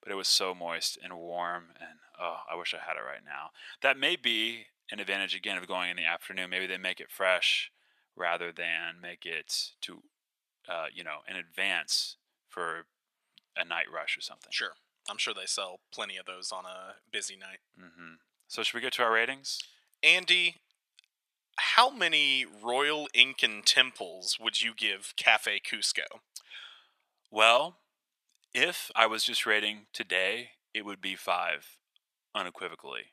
but it was so moist and warm. And oh, I wish I had it right now. That may be an advantage again of going in the afternoon. Maybe they make it fresh rather than make it to uh, you know in advance for a night rush or something. Sure, I'm sure they sell plenty of those on a busy night. Mm-hmm. So should we get to our ratings, Andy? How many royal Incan temples would you give Cafe Cusco? Well, if I was just rating today, it would be five unequivocally.